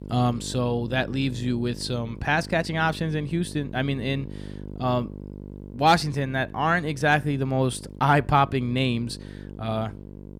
Um, so that leaves you with some pass catching options in Houston, I mean, in um, Washington that aren't exactly the most eye popping names. Uh,